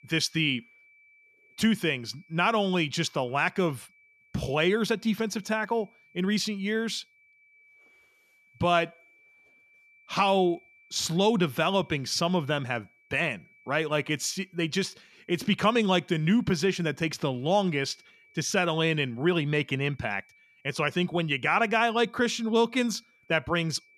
this the. Two things: not only just the lack of players at defensive tackle in recent years, but how slow developing some of them have been. Right, like it's they just it's becoming like the new position that takes the longest to settle in and really make an impact. And so I think when you got a guy like Christian Wilkins that brings